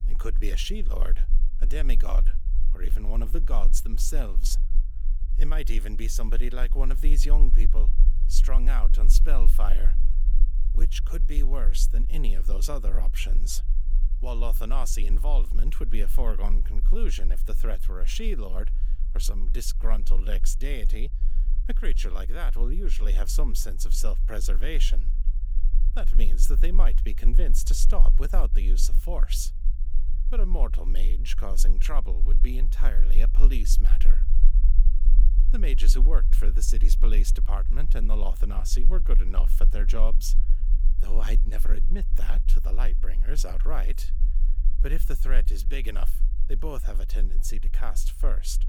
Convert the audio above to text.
It could be a She lord, a demigod, or even one of the gods themselves. It might even be somebody like one of these young people, strung out on spellfire, Which could be worse than any of those other options? While Lothanasi involvement would be a foregone conclusion if the threat were a She lord, or some disgruntled ex deity, a creature like that will usually have some sense of self preservation. That means that they might be convinced to stop without the use of force. But a mortal mage causing trouble would be entirely a police matter. The majors who worked for the city's police department and the Lothanasi were good enough at their jobs, though I'd never admit that to the Lightbringers outright. But if the threat is big enough, they both have a tendency to cast first